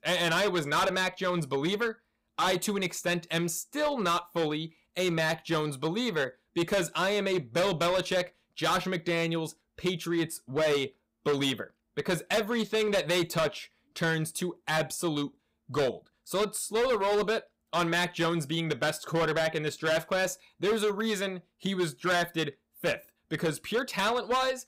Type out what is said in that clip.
And I was not a Mac Jones believer. I, to an extent, am still not fully a Mac Jones believer because I am a Bill Belichick, Josh McDaniels, Patriots way believer because everything that they touch turns to absolute gold. So let's slow the roll a bit on Mac Jones being the best quarterback in this draft class. There's a reason he was drafted fifth. Because pure talent wise,